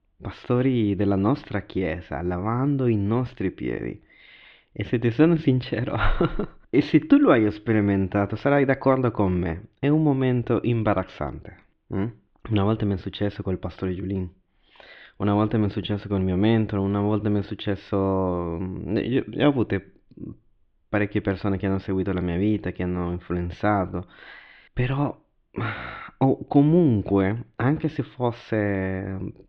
Pastori della nostra chiesa lavando i nostri piedi. E se ti sono sincero e se tu lo hai sperimentato, sarai d'accordo con me. È un momento imbarazzante. Eh? Una volta mi è successo col pastore Julin, Una volta mi è successo con il mio mentore. Una volta mi è successo. Io ho avuto. Parecchie persone che hanno seguito la mia vita, che hanno influenzato, però, o oh, comunque, anche se fosse